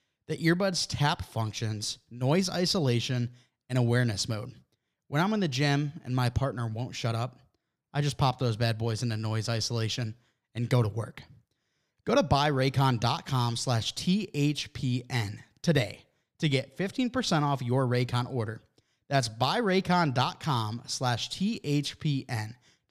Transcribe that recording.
the earbud's tap functions, noise isolation, and awareness mode. When I'm in the gym and my partner won't shut up, I just pop those bad boys into noise isolation and go to work. Go to buyraycon.com slash THPN today to get 15% off your Raycon order. That's buyraycon.com slash THPN